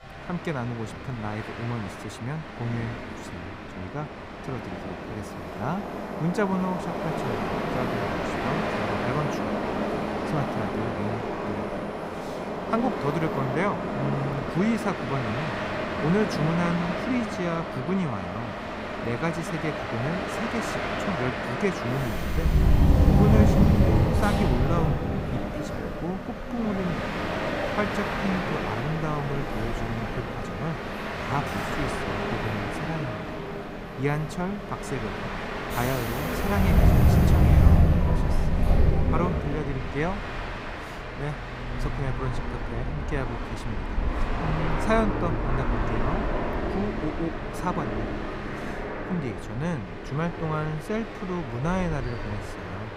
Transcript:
함께 나누고 싶은 라이브 음원 있으시면 공유해 주세요. 저희가 틀어 드리도록 하겠습니다. 문자 번호 샵 8,000번 짧은 거 50원 긴거 100원 추가돼요. 스마트 라디오 미니 무료고요. 한곡더 들을 건데요. 음, 9249번님이 오늘 주문한 후리지아 구근이 와요. 4가지 색의 구근을 3개씩 총 12개 주문했는데 구근을 심고 싹이 올라오고 잎이 자라고 꽃봉오리를 맺고 활짝 핀그 아름다움을 보여주는 그 과정을 다볼수 있어 구근은 사랑입니다. 이한철 박세별의 바야흐로 사랑의 계절 신청해요 라고 하셨어요 바로 들려드릴게요 네이석훈의 브런치카페 함께하고 계십니다 음, 사연 또 만나볼게요 9554번님 쿤디 저는 주말 동안 셀프로 문화의 날을 보냈어요